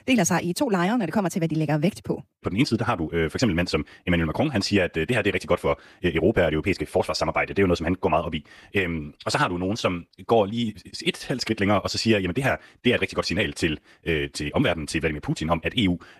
deler sig i to lejre, når det kommer til, hvad de lægger vægt på. På den ene side der har du øh, for eksempel en mand som Emmanuel Macron. Han siger, at øh, det her det er rigtig godt for øh, Europa og det europæiske forsvarssamarbejde. Det er jo noget, som han går meget op i. Øhm, og så har du nogen, som går lige et, et, et halvt skridt længere, og så siger, at det her det er et rigtig godt signal til, til omverdenen, til Vladimir Putin om at EU